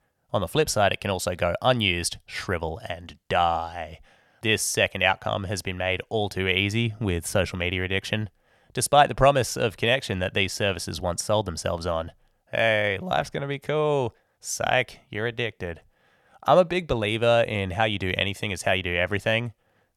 On the flip side, it can also go unused, shrivel, and die. This second outcome has been made all too easy with social media addiction, despite the promise of connection that these services once sold themselves on. Hey, life's gonna be cool. Psych, you're addicted. I'm a big believer in how you do anything is how you do everything.